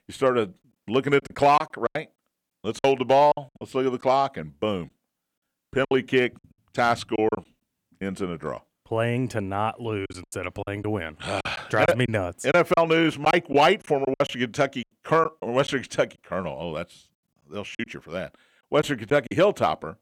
you start looking at the clock, right? Let's hold the ball. Let's look at the clock and boom. Penalty kick, tie score, ends in a draw. Playing to not lose instead of playing to win that drives me nuts. NFL news: Mike White, former Western Kentucky, Cur- Western Kentucky Colonel. Oh, that's they'll shoot you for that. Western Kentucky Hilltopper